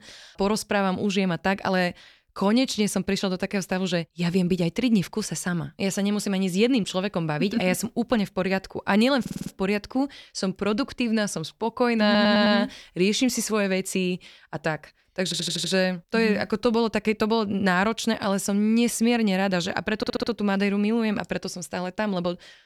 porozprávam, užijem a tak, ale konečne som prišla do takého stavu, že ja viem byť aj tri dni v kuse sama. Ja sa nemusím ani s jedným človekom baviť mm-hmm. a ja som úplne v poriadku. A nielen v poriadku, som produktívna, som spokojná, mm-hmm. riešim si svoje veci a tak. Takže to je, ako to bolo také to bolo náročné, ale som nesmierne rada, že a preto tu Madeira milujem a preto som stále tam, lebo